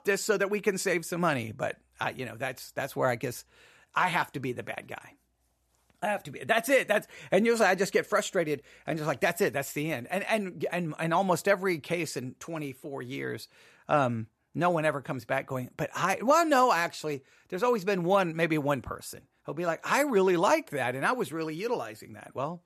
this so that we can save some money. But, I, you know, that's, that's where I guess I have to be the bad guy. I have to be. That's it. That's, and usually I just get frustrated and just like, that's it. That's the end. And, and, and, and almost every case in 24 years, um, no one ever comes back going, but I, well, no, actually there's always been one, maybe one person. He'll be like, I really like that, and I was really utilizing that. Well,